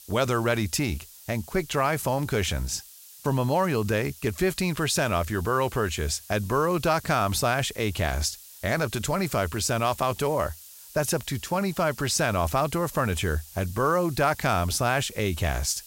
weather-ready teak, and quick-dry foam cushions. For Memorial Day, get 15% off your Burrow purchase at burrow.com acast and up to 25% off outdoor. That's up to 25% off outdoor furniture at burrow.com slash acast